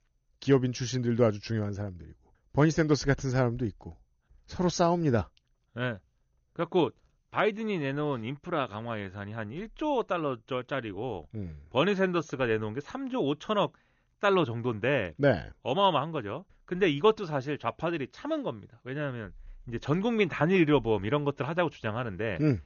기업인 출신들도 아주 중요한 사람들이고, 버니 샌더스 같은 사람도 있고, 서로 싸웁니다. 네. 그래고 바이든이 내놓은 인프라 강화 예산이 한 1조 달러 짜리고, 음. 버니 샌더스가 내놓은 게 3조 5천억 달러 정도인데, 네. 어마어마한 거죠. 근데 이것도 사실 좌파들이 참은 겁니다. 왜냐하면, 이제 전국민 단일 의료보험 이런 것들 하자고 주장하는데 음.